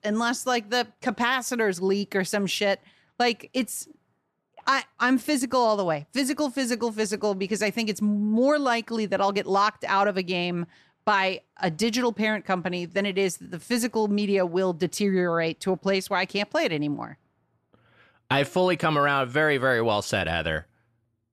unless like the capacitors leak or some shit. Like it's I, I'm physical all the way. physical, physical, physical, because I think it's more likely that I'll get locked out of a game by a digital parent company than it is that the physical media will deteriorate to a place where I can't play it anymore. I fully come around very, very well, said Heather.